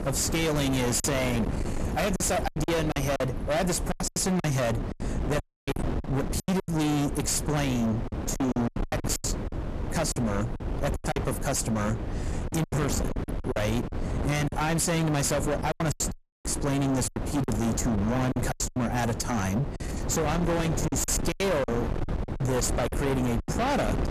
of scaling is saying, I have this idea in my head or I have this process in my head that repeatedly explain to X customer, X type of customer in person. Right. And I'm saying to myself, well, I want to stop explaining this repeatedly to one customer at a time. So I'm going to scale this by creating a product